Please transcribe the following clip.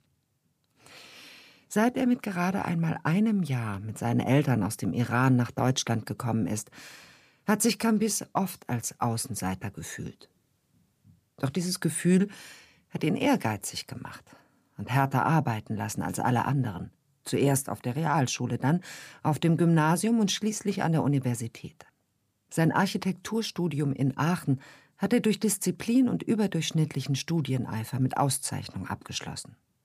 Seit er mit gerade einmal einem Jahr mit seinen Eltern aus dem Iran nach Deutschland gekommen ist, hat sich Kambis oft als Außenseiter gefühlt. Doch dieses Gefühl hat ihn ehrgeizig gemacht und härter arbeiten lassen als alle anderen. Zuerst auf der Realschule, dann auf dem Gymnasium und schließlich an der Universität. Sein Architekturstudium in Aachen hat er durch Disziplin und überdurchschnittlichen Studieneifer mit Auszeichnung abgeschlossen.